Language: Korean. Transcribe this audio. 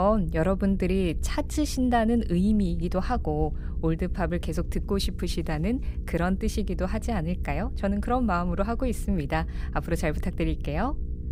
여러분들이 찾으신다는 의미이기도 하고, 올드팝을 계속 듣고 싶으시다는 그런 뜻이기도 하지 않을까요? 저는 그런 마음으로 하고 있습니다. 앞으로 잘 부탁드릴게요.